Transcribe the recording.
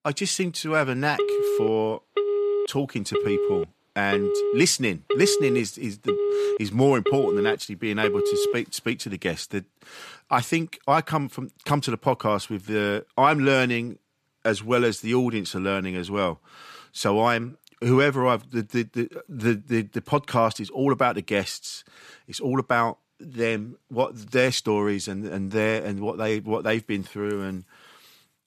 I just seem to have a knack for talking to people. And listening. Listening is, is, is, the, is more important than actually being able to speak, speak to the guest. I think I come, from, come to the podcast with the. I'm learning as well as the audience are learning as well. So I'm. Whoever I've. The, the, the, the, the, the podcast is all about the guests. It's all about them, what their stories and, and, their, and what, they, what they've been through. And,